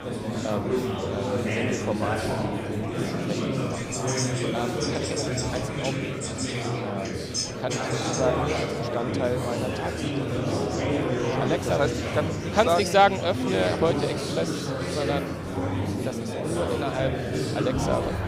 ähm, ähm, Sendeformate, die, die die Öffentlich-Rechtlichen machen. Ähm, kann ich aber nicht einzeln aufrufen. Ähm, die kann ich sozusagen nur als Bestandteil meiner Tageszusammenfassung. Wenn ich sage, du schon, Alexa, das heißt, ich kann nicht du kannst sagen nicht sagen, öffne heute Express, sondern du das ist nur innerhalb Alexa,